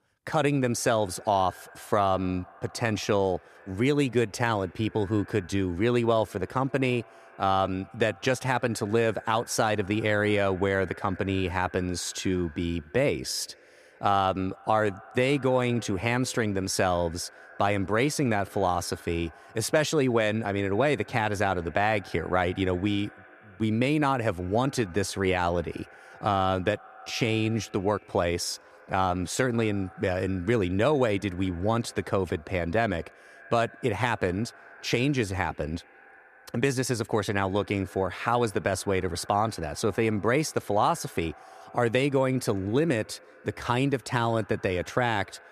cutting themselves off from potential really good talent, people who could do really well for the company? Um, that just happen to live outside of the area where the company happens to be based um, are they going to hamstring themselves by embracing that philosophy especially when i mean in a way the cat is out of the bag here right you know we we may not have wanted this reality uh, that changed the workplace um, certainly in, in really no way did we want the covid pandemic but it happened changes happened and businesses, of course, are now looking for how is the best way to respond to that. So if they embrace the philosophy, are they going to limit the kind of talent that they attract?